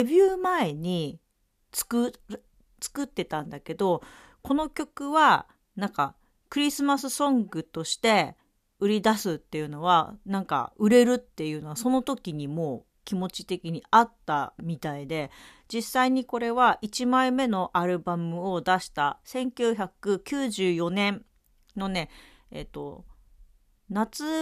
ビュー前に作,作ってたんだけどこの曲はなんかクリスマスソングとして売り出すっていうのはなんか売れるっていうのはその時にもう気持ち的にあったみたいで実際にこれは1枚目のアルバムを出した1994年のねえっ、ー、と夏